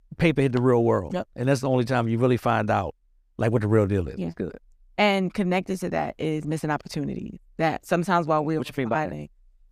paper hit the real world. Yep. And that's the only time you really find out like what the real deal is. Yeah. It's good. And connected to that is missing opportunity. That sometimes while we're fighting.